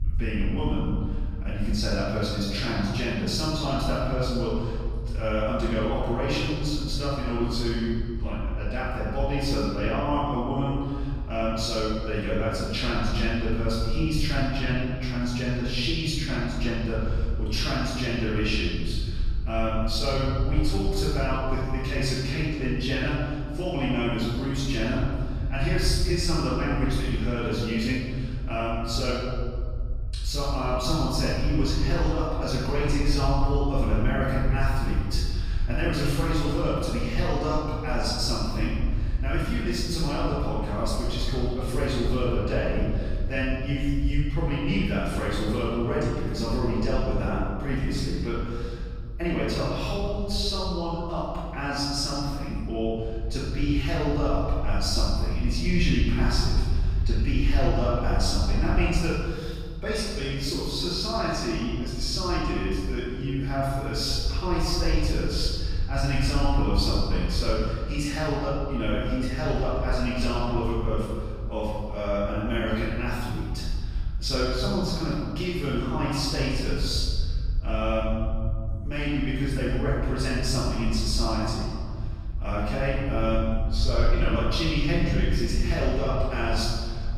being a woman and you could say that person is transgender sometimes that person will uh, undergo operations and stuff in order to like adapt their body so that they are a woman um, so there you go that's a transgender person he's transgen- transgender she's transgender or transgender issues um, so we talked about the the case of Caitlyn Jenner, formerly known as Bruce Jenner, and here's here's some of the language that you heard us using. Um, so, so um, someone said he was held up as a great example of an American athlete, and there is a phrasal verb to be held up as something. Now, if you listen to my other podcast, which is called A Phrasal Verb a Day, then you you probably knew that phrasal verb already because I've already dealt with that previously, but. Anyway, to hold someone up as something or to be held up as something, and it's usually passive, to be held up as something. That means that basically, sort of, society has decided that you have this high status as an example of something. So he's held up, you know, he's held up as an example of a, of, of uh, an American athlete. So someone's kind of given high status. Um, maybe because they represent something in society. okay. Um, so, you know, like jimi hendrix is held up as